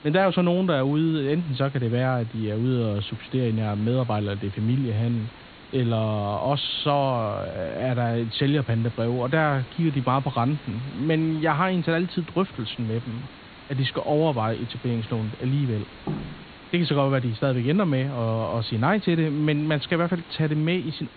Men der er jo så nogen, der er ude, enten så kan det være, at de er ude og succedere i en medarbejder, det er familiehandel, eller også så er der et sælgerpandebrev, og der kigger de bare på renten. Men jeg har egentlig altid drøftelsen med dem, at de skal overveje etableringslånet alligevel. Det kan så godt være, at de stadigvæk ender med at, at sige nej til det, men man skal i hvert fald tage det med i sin